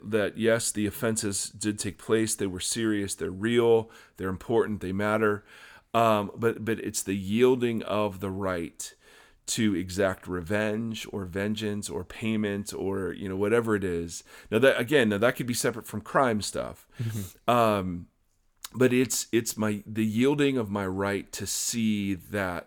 that yes, the offenses did take place. They were serious. They're real. They're important. They matter. Um, but but it's the yielding of the right to exact revenge or vengeance or payment or, you know, whatever it is. Now that again, now that could be separate from crime stuff. um, but it's, it's my, the yielding of my right to see that